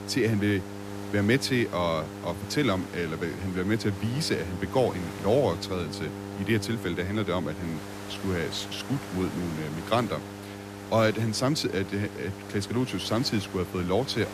til at han vil være med til at, at fortælle om, eller hvad, han vil være med til at vise, at han begår en lovovertrædelse i det her tilfælde, der handler det om, at han skulle have skudt mod nogle migranter, og at, at, at Klaes Galotius samtidig skulle have fået lov til at